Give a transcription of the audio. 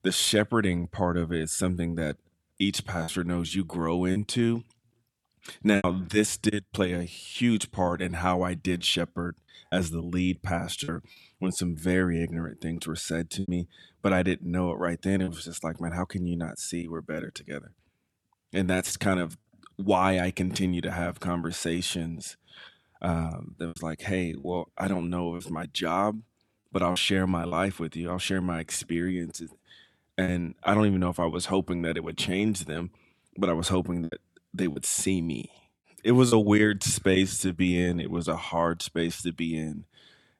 the shepherding part of it is something that each pastor knows you grow into. Now, this did play a huge part in how I did shepherd as the lead pastor when some very ignorant things were said to me, but I didn't know it right then. It was just like, man, how can you not see we're better together? And that's kind of. Why I continue to have conversations um, that was like, hey, well, I don't know if it's my job, but I'll share my life with you. I'll share my experiences. And I don't even know if I was hoping that it would change them, but I was hoping that they would see me. It was a weird space to be in, it was a hard space to be in.